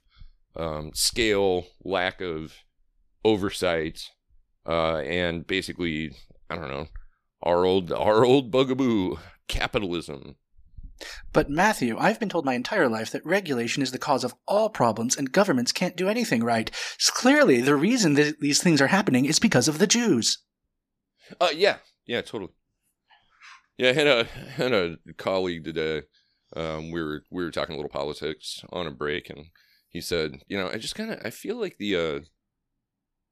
um, scale lack of oversight uh and basically i don't know our old our old bugaboo capitalism but Matthew, I've been told my entire life that regulation is the cause of all problems and governments can't do anything right. It's clearly, the reason that these things are happening is because of the Jews. Uh, yeah, yeah, totally. Yeah, I had a, a colleague today, um, we, were, we were talking a little politics on a break and he said, you know, I just kind of, I feel like the, uh,